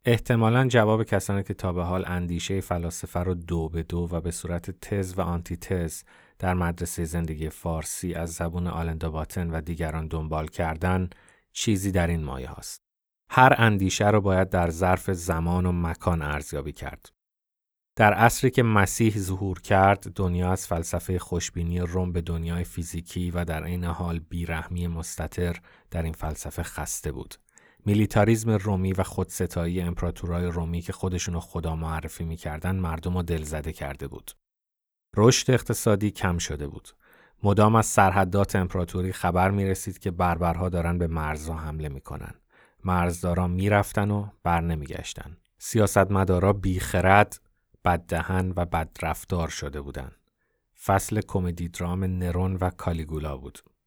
احتمالا جواب کسانی که تا به حال اندیشه فلاسفه رو دو به دو و به صورت تز و آنتی تز در مدرسه زندگی فارسی از زبون آلندا باتن و دیگران دنبال کردن چیزی در این مایه هاست. هر اندیشه را باید در ظرف زمان و مکان ارزیابی کرد. در عصری که مسیح ظهور کرد دنیا از فلسفه خوشبینی روم به دنیای فیزیکی و در این حال بیرحمی مستطر در این فلسفه خسته بود. میلیتاریزم رومی و خودستایی امپراتورای رومی که خودشون خدا معرفی می کردن، مردم را زده کرده بود. رشد اقتصادی کم شده بود. مدام از سرحدات امپراتوری خبر می رسید که بربرها دارن به مرزها حمله می کنن. مرزدارا می رفتن و بر نمی گشتن. سیاست مدارا بی خرد، بددهن و بدرفتار شده بودن. فصل کمدی درام نرون و کالیگولا بود.